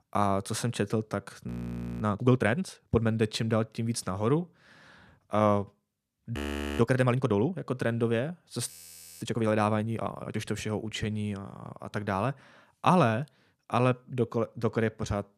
A co jsem četl, tak na Google Trends podmen jde čím dál tím víc nahoru. Uh, doker jde malinko dolů, jako trendově, co teď jako vyhledávání a ať už to všeho učení a, a tak dále, ale ale dokole, je pořád